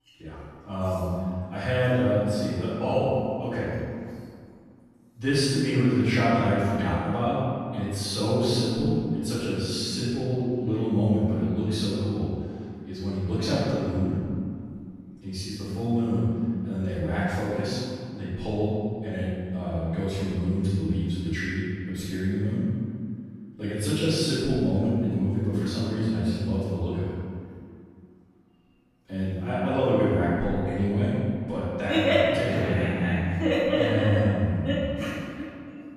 yeah, um, I had uh, let's see the oh okay, this to me was a shot that I'd forgotten about and it's so simple it's such a simple little moment but it looks so cool is when he looks out at the moon and he sees the full moon and then they rack focus and they pull and it uh, goes from the moon to the leaves of the tree obscuring the moon like it's such a simple moment in the movie but for some reason i just love the look of it and I-, I love a good rack pull anyway but that one in particular